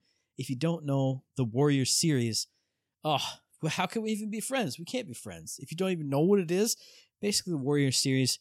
If you don't know the Warriors series, oh, how can we even be friends? We can't be friends. If you don't even know what it is, basically the Warriors series,